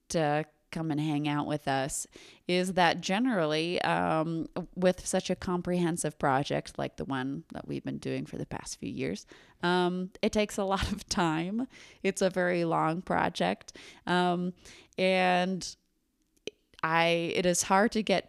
to come and hang out with us is that generally um, with such a comprehensive project like the one that we've been doing for the past few years um, it takes a lot of time it's a very long project um, and I it is hard to get